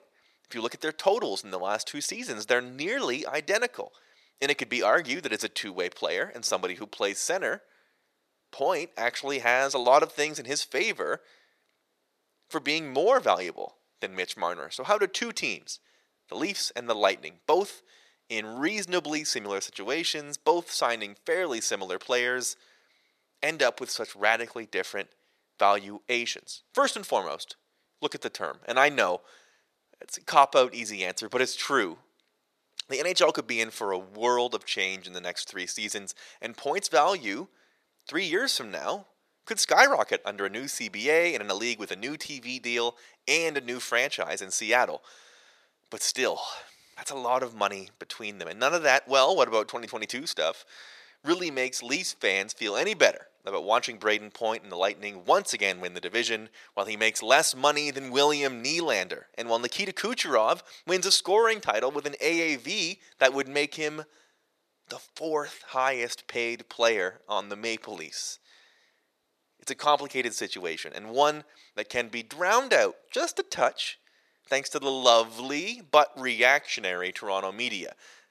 If you look at their totals in the last two seasons, they're nearly identical. And it could be argued that as a two way player and somebody who plays center, Point actually has a lot of things in his favor. For being more valuable than Mitch Marner. So, how do two teams, the Leafs and the Lightning, both in reasonably similar situations, both signing fairly similar players, end up with such radically different valuations? First and foremost, look at the term. And I know it's a cop out easy answer, but it's true. The NHL could be in for a world of change in the next three seasons, and points value three years from now. Could skyrocket under a new CBA and in a league with a new TV deal and a new franchise in Seattle. But still, that's a lot of money between them. And none of that, well, what about 2022 stuff, really makes Lee's fans feel any better about watching Braden Point and the Lightning once again win the division while he makes less money than William Nylander and while Nikita Kucherov wins a scoring title with an AAV that would make him the fourth highest paid player on the Maple Leafs. It's a complicated situation and one that can be drowned out just a touch thanks to the lovely but reactionary Toronto media.